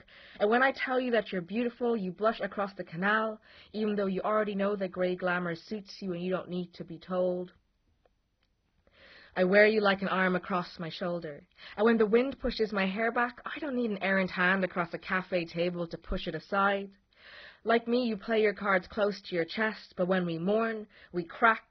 And when I tell you that you're beautiful, you blush across the canal, even though you already know that grey glamour suits you and you don't need to be told. I wear you like an arm across my shoulder. And when the wind pushes my hair back, I don't need an errant hand across a cafe table to push it aside. Like me, you play your cards close to your chest, but when we mourn, we